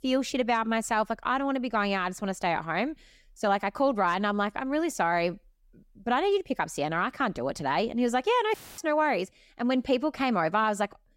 shit about myself. Like I don't want to be going out. I just want to stay at home. So like I called Ryan and I'm like, "I'm really sorry, but I need you to pick up Sienna. I can't do it today." And he was like, "Yeah, no stress, no worries." And when people came over, I was like,